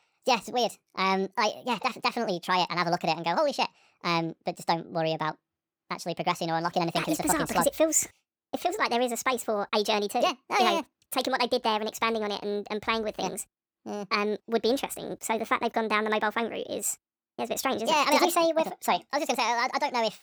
yeah, it's weird. Um like yeah def- definitely try it and have a look at it and go holy shit um but just don't worry about actually progressing or unlocking anything cuz it's a bizarre fucking cuz it feels it feels like there is a space for a journey too yeah oh, you yeah, know yeah. taking what they did there and expanding on it and and playing with things yeah. Yeah. um would be interesting so the fact they've gone down the mobile phone route is yeah, it's a bit strange, isn't yeah, it? Yeah, I mean, did I'd you say with... Okay. sorry. I was just going to say I, I don't know if